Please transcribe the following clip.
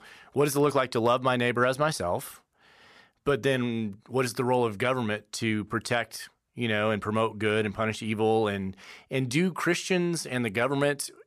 what does it look like to love my neighbor as myself? But then, what is the role of government to protect, you know, and promote good and punish evil and and do Christians and the government